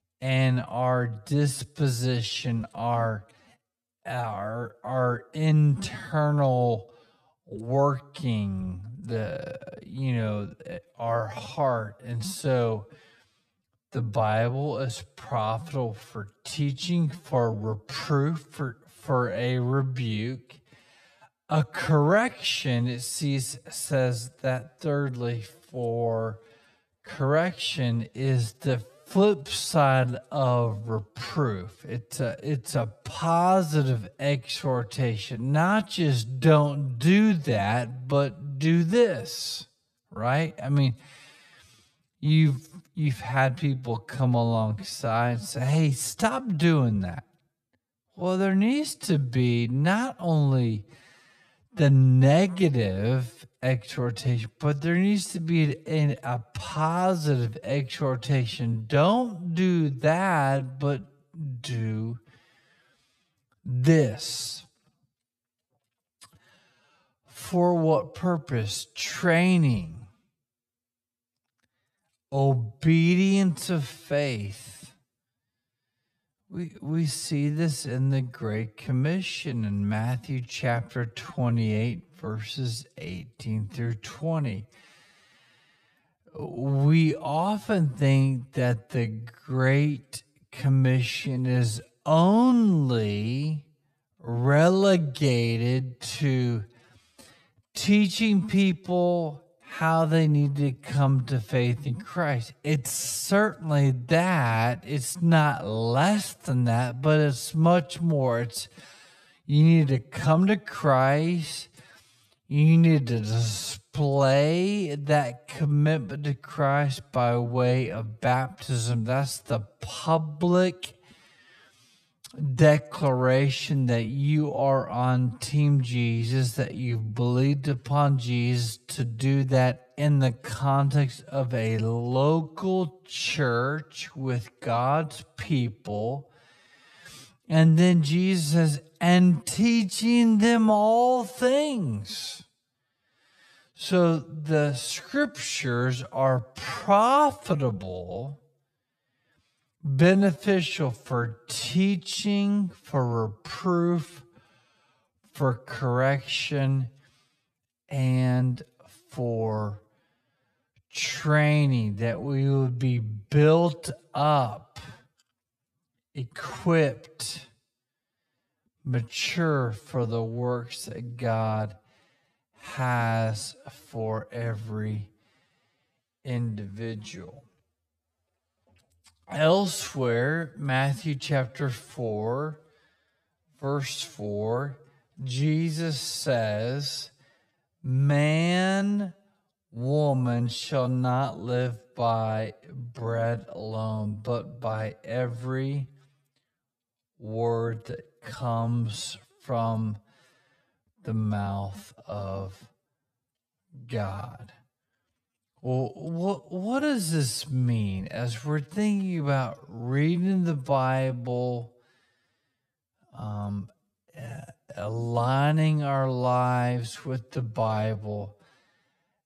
and our disposition, our our our internal working, the you know, our heart. And so the Bible is profitable for teaching, for reproof, for, for a rebuke. A correction, it sees, says that thirdly, for correction is the flip side of reproof. It's a, it's a positive exhortation, not just don't do that, but do this, right? I mean, you've, you've had people come alongside and say, hey, stop doing that. Well, there needs to be not only the negative exhortation, but there needs to be an, a positive exhortation. Don't do that, but do this. For what purpose? Training obedience of faith we, we see this in the great commission in matthew chapter 28 verses 18 through 20 we often think that the great commission is only relegated to teaching people how they need to come to faith in christ it's certainly that it's not less than that but it's much more it's you need to come to christ you need to display that commitment to christ by way of baptism that's the public Declaration that you are on Team Jesus, that you've believed upon Jesus. To do that in the context of a local church with God's people, and then Jesus says, and teaching them all things. So the scriptures are profitable, beneficial for teaching, for reproof, for correction, and for training. That we would be built up, equipped, mature for the works that God has for every individual. Elsewhere, Matthew chapter 4, verse 4, Jesus says, Man, woman shall not live by bread alone, but by every word that comes from the mouth of God. Well, what does this mean? As we're thinking about reading the Bible, um, aligning our lives with the Bible,